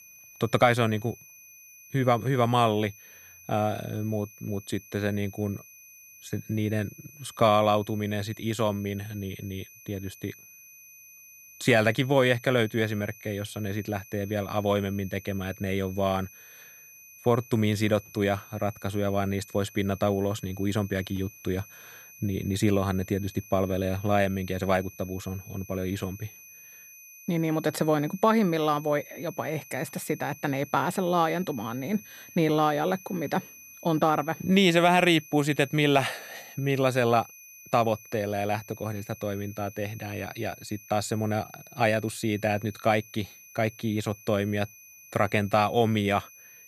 Totta kai se on niinku hyvä, hyvä, malli, mutta mut sitten se, niinku, se niiden skaalautuminen sit isommin, niin, niin tietysti Sieltäkin voi ehkä löytyä esimerkkejä, jossa ne sitten lähtee vielä avoimemmin tekemään. Että ne ei ole vaan fortumiin sidottuja ratkaisuja, vaan niistä voi pinnata ulos niin kuin isompiakin juttuja. Niin, niin silloinhan ne tietysti palvelee laajemminkin ja se vaikuttavuus on, on paljon isompi. Niin, niin mutta se voi, niin kuin pahimmillaan voi jopa ehkäistä sitä, että ne ei pääse laajentumaan niin, niin laajalle kuin mitä on tarve. Niin, se vähän riippuu siitä, että millä, millaisella tavoitteella ja lähtökohdista toimintaa tehdään ja, ja sitten taas semmoinen ajatus siitä, että nyt kaikki, kaikki isot toimijat rakentaa omia